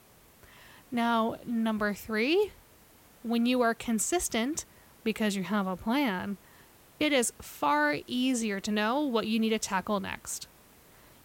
Now, number three, when you are consistent. Because you have a plan, it is far easier to know what you need to tackle next.